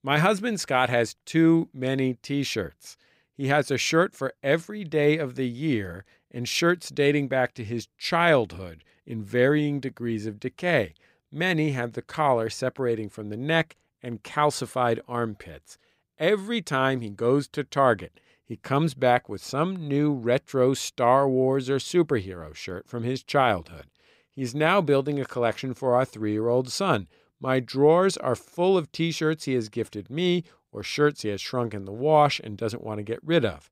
My husband, Scott, has too many t shirts. He has a shirt for every day of the year and shirts dating back to his childhood in varying degrees of decay. Many have the collar separating from the neck and calcified armpits. Every time he goes to Target, he comes back with some new retro Star Wars or superhero shirt from his childhood. He's now building a collection for our three year old son. My drawers are full of t shirts he has gifted me, or shirts he has shrunk in the wash and doesn't want to get rid of.